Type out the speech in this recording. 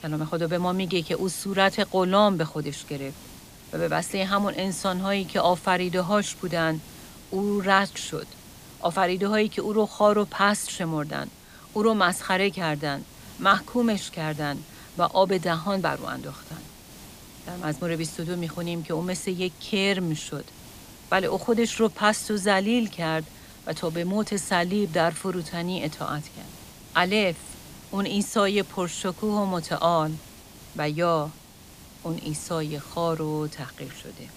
خدا به ما میگه که او صورت غلام به خودش گرفت و به وسیله همون انسانهایی که آفریدهاش هاش بودن، او رد شد. آفریده هایی که او رو خار و پست شمردن، او رو مسخره کردند، محکومش کردن و آب دهان بر او انداختن. در مزمور 22 می خونیم که او مثل یک کرم شد. بله او خودش رو پست و زلیل کرد و تا به موت صلیب در فروتنی اطاعت کرد. الف اون ایسای پرشکوه و متعال و یا اون ایسای خار و تحقیر شده.